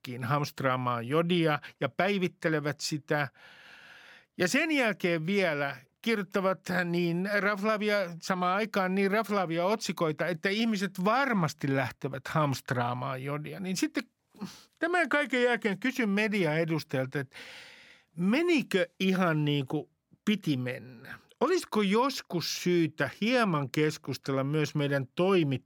hamstraamaan jodia ja päivittelevät sitä ja sen jälkeen vielä – Kirjoittavat niin raflavia, samaan aikaan niin raflaavia otsikoita, että ihmiset varmasti lähtevät hamstraamaan jodia. Niin sitten tämän kaiken jälkeen kysyn media edustajalta, että Menikö ihan niin kuin piti mennä? Olisiko joskus syytä hieman keskustella myös meidän